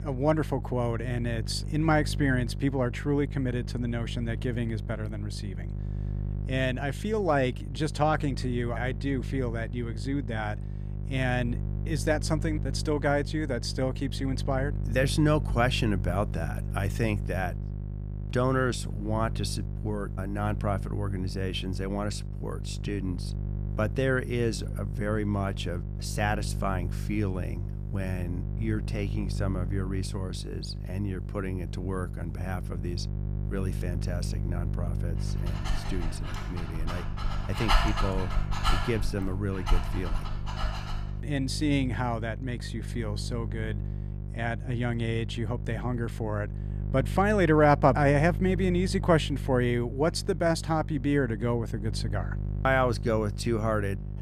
a wonderful quote and it's in my experience people are truly committed to the notion that giving is better than receiving and i feel like just talking to you i do feel that you exude that and is that something that still guides you that still keeps you inspired there's no question about that i think that donors want to support a nonprofit organizations they want to support students but there is a very much a satisfying feeling when you're taking some of your resources and you're putting it to work on behalf of these really fantastic nonprofits and students in our community. And I, I think people it gives them a really good feeling. And seeing how that makes you feel so good at a young age, you hope they hunger for it. But finally to wrap up, I have maybe an easy question for you. What's the best hoppy beer to go with a good cigar? I always go with two-hearted.